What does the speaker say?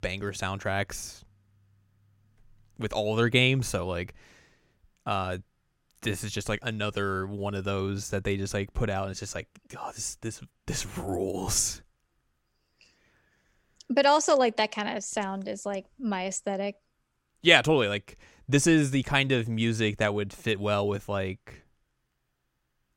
banger soundtracks with all their games, so like uh this is just like another one of those that they just like put out and it's just like oh, this this this rules but also like that kind of sound is like my aesthetic yeah totally like this is the kind of music that would fit well with like